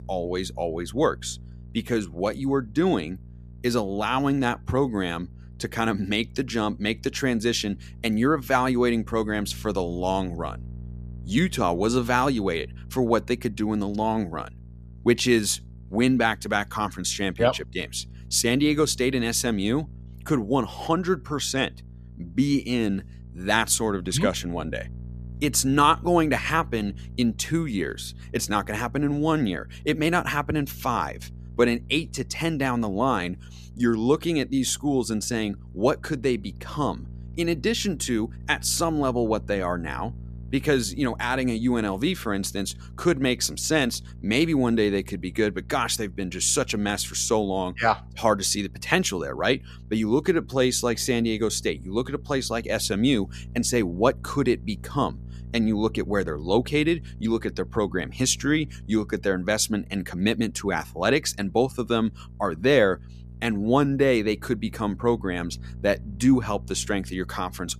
always always works because what you are doing is allowing that program. To kind of make the jump, make the transition, and you're evaluating programs for the long run. Utah was evaluated for what they could do in the long run, which is win back to back conference championship yep. games. San Diego State and SMU could 100% be in that sort of discussion mm-hmm. one day. It's not going to happen in two years, it's not going to happen in one year, it may not happen in five but in eight to ten down the line you're looking at these schools and saying what could they become in addition to at some level what they are now because you know adding a unlv for instance could make some sense maybe one day they could be good but gosh they've been just such a mess for so long yeah it's hard to see the potential there right but you look at a place like san diego state you look at a place like smu and say what could it become and you look at where they're located, you look at their program history, you look at their investment and commitment to athletics, and both of them are there. And one day they could become programs that do help the strength of your conference